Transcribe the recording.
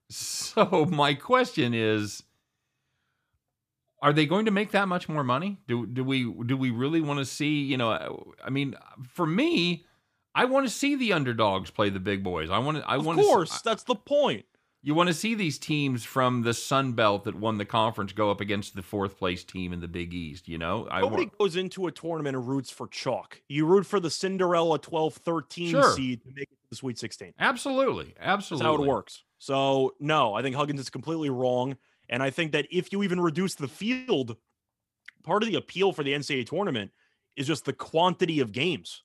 So my question is, are they going to make that much more money? Do do we do we really want to see? You know, I, I mean, for me, I want to see the underdogs play the big boys. I want to. I want. Of wanna course, see, I, that's the point. You want to see these teams from the Sun Belt that won the conference go up against the fourth place team in the Big East. You know, nobody I nobody goes into a tournament and roots for chalk. You root for the Cinderella 12-13 sure. seed to make. The sweet 16. Absolutely. Absolutely. That's how it works. So, no, I think Huggins is completely wrong. And I think that if you even reduce the field, part of the appeal for the NCAA tournament is just the quantity of games